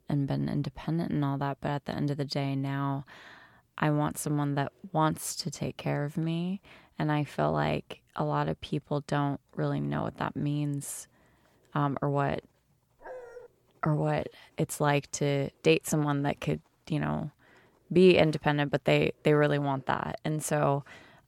and been independent and all that, but at the end of the day, now I want someone that wants to take care of me. And I feel like a lot of people don't really know what that means um, or what or what it's like to date someone that could, you know, be independent, but they, they really want that. And so